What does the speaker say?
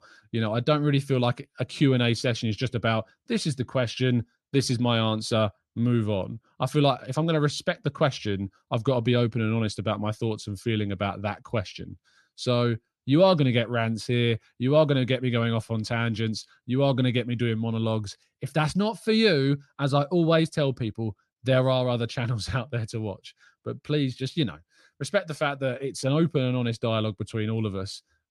You know, I don't really feel like a Q and A session is just about this is the question, this is my answer. Move on. I feel like if I'm going to respect the question, I've got to be open and honest about my thoughts and feeling about that question. So, you are going to get rants here. You are going to get me going off on tangents. You are going to get me doing monologues. If that's not for you, as I always tell people, there are other channels out there to watch. But please just, you know, respect the fact that it's an open and honest dialogue between all of us.